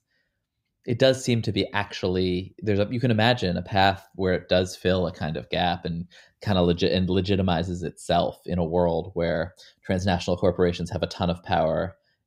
it does seem to be actually there's a you can imagine a path where it does fill a kind of gap and kind of legit and legitimizes itself in a world where transnational corporations have a ton of power